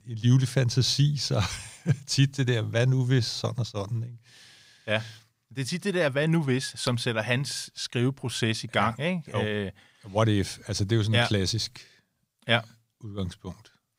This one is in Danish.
en livlig fantasi, så tit det der, hvad nu hvis sådan og sådan, ikke? Ja. Det er det der, hvad nu hvis, som sætter hans skriveproces i gang. Ja. Ikke? Oh. What if? Altså, det er jo sådan et ja. klassisk. Ja. Udgangspunkt.